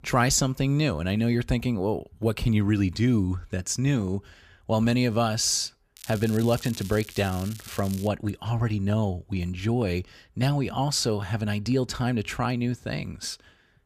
try something new. And I know you're thinking, well, what can you really do that's new, while well, many of us have been reluctant to break down from what we already know we enjoy. Now we also have an ideal time to try new things.